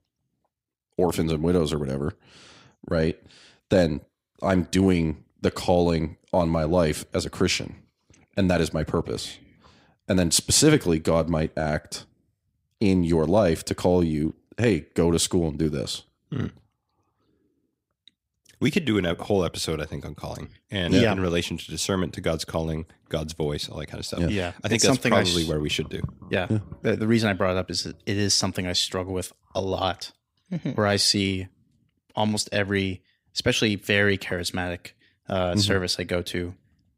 orphans and widows or whatever right then i'm doing the calling on my life as a christian and that is my purpose and then specifically, God might act in your life to call you, hey, go to school and do this. Hmm. We could do a whole episode, I think, on calling and yeah. in relation to discernment to God's calling, God's voice, all that kind of stuff. Yeah. yeah. I think it's that's something probably sh- where we should do. Yeah. yeah. The, the reason I brought it up is that it is something I struggle with a lot, mm-hmm. where I see almost every, especially very charismatic uh, mm-hmm. service I go to